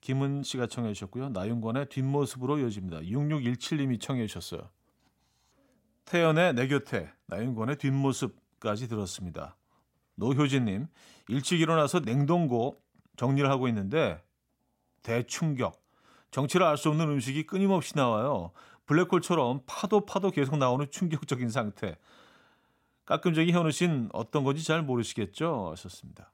김은 씨가 청해 주셨고요. 나윤권의 뒷모습으로 이어집니다. 6617님이 청해 주셨어요. 태연의 내 곁에 나윤권의 뒷모습까지 들었습니다. 노효진님 일찍 일어나서 냉동고 정리를 하고 있는데 대충격 정체를 알수 없는 음식이 끊임없이 나와요 블랙홀처럼 파도 파도 계속 나오는 충격적인 상태 가끔적인 현우신 어떤 건지 잘 모르시겠죠? 셨습니다